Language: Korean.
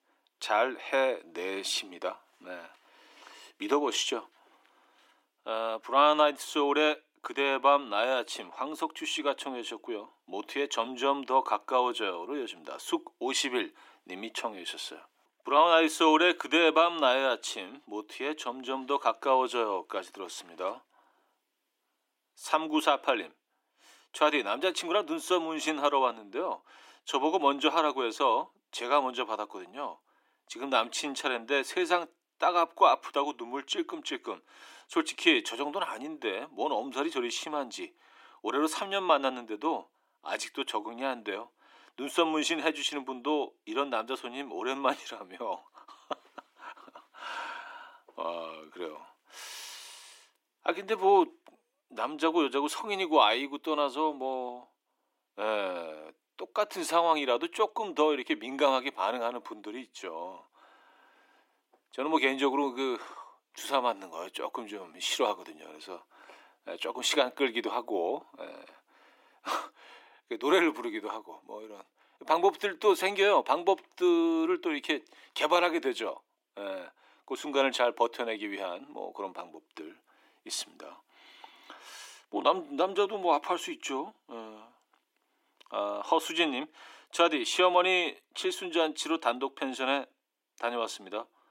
잘 해내십니다. 네. 믿어보시죠. 아, 브라운 아이스 울의그대밤 나의 아침 황석주씨가 청해 주셨고요. 모트에 점점 더 가까워져요로 여집니다. 숙5 0일님이 청해 주셨어요. 브라운 아이스 울의그대밤 나의 아침 모트에 점점 더 가까워져요까지 들었습니다. 3948님. 저한테 남자 친구랑 눈썹 문신 하러 왔는데요. 저보고 먼저 하라고 해서 제가 먼저 받았거든요. 지금 남친 차례인데 세상 따갑고 아프다고 눈물 찔끔찔끔. 솔직히 저 정도는 아닌데 뭔 엄살이 저리 심한지. 올해로 3년 만났는데도 아직도 적응이 안 돼요. 눈썹 문신 해 주시는 분도 이런 남자 손님 오랜만이라며. 아, 그래요. 아 근데 뭐 남자고 여자고 성인이고 아이고 떠나서 뭐, 예, 똑같은 상황이라도 조금 더 이렇게 민감하게 반응하는 분들이 있죠. 저는 뭐 개인적으로 그 주사 맞는 거 조금 좀 싫어하거든요. 그래서 조금 시간 끌기도 하고, 예, 노래를 부르기도 하고, 뭐 이런 방법들도 생겨요. 방법들을 또 이렇게 개발하게 되죠. 예, 그 순간을 잘 버텨내기 위한 뭐 그런 방법들 있습니다. 뭐, 남, 남자도 뭐, 아파할 수 있죠, 어. 어, 아, 허수진님. 저한 시어머니 칠순잔치로 단독 펜션에 다녀왔습니다.